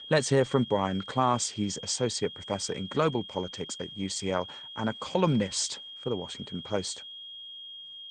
Let's hear from Brian Class. He's associate professor in global politics at UCL and a columnist for the Washington Post.